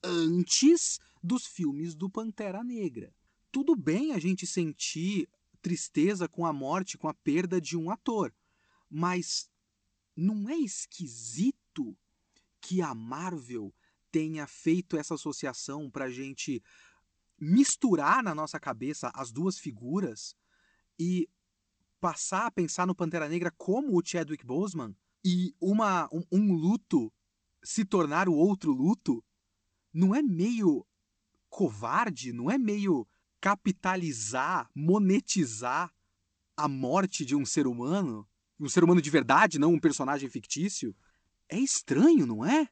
antes dos filmes do Pantera Negra. Tudo bem a gente sentir tristeza com a morte, com a perda de um ator, mas não é esquisito que a Marvel tenha feito essa associação para gente misturar na nossa cabeça as duas figuras e passar a pensar no Pantera Negra como o Chadwick Boseman e uma, um, um luto se tornar o outro luto não é meio covarde, não é meio capitalizar, monetizar a morte de um ser humano, um ser humano de verdade, não um personagem fictício. É estranho, não é?